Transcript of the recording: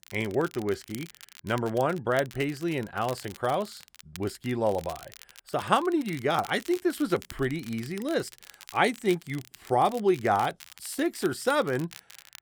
Ain't Worth the Whiskey. Number one, Brad Paisley and Alison Krauss, Whiskey Lullaby. So, how many do you got? I think this was a pretty easy list. I think you probably got six or seven,